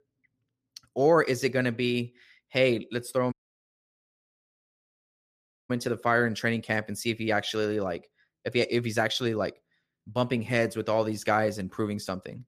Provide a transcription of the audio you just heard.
or is it going to be hey let's throw him into the fire and training camp and see if he actually like if he if he's actually like Bumping heads with all these guys and proving something,